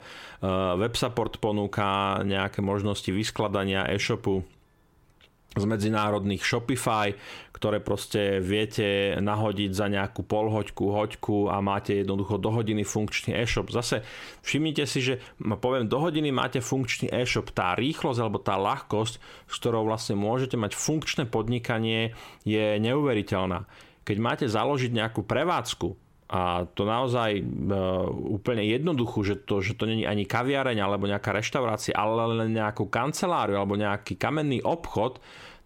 WebSupport ponúka nejaké možnosti vyskladania e-shopu z medzinárodných Shopify, ktoré proste viete nahodiť za nejakú polhoďku, hoďku a máte jednoducho do hodiny funkčný e-shop. Zase všimnite si, že poviem, do hodiny máte funkčný e-shop. Tá rýchlosť alebo tá ľahkosť, s ktorou vlastne môžete mať funkčné podnikanie, je neuveriteľná. Keď máte založiť nejakú prevádzku a to naozaj e, úplne jednoduchú, že to, že to není ani kaviareň alebo nejaká reštaurácia, ale len nejakú kanceláriu alebo nejaký kamenný obchod,